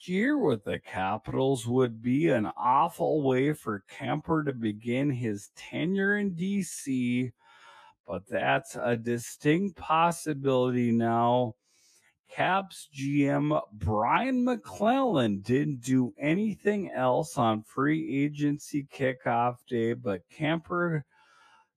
year with the Capitals would be an awful way for Kemper to begin his tenure in D.C., but that's a distinct possibility now. Caps GM Brian McClellan didn't do anything else on free agency kickoff day, but Kemper.